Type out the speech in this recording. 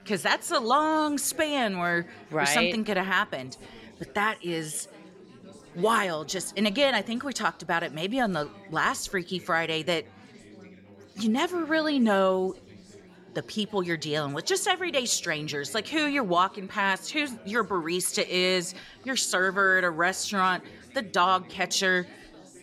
that's a long span where, right. where something could have happened but that is wild just and again i think we talked about it maybe on the last freaky friday that you never really know the people you're dealing with just everyday strangers like who you're walking past who's your barista is your server at a restaurant the dog catcher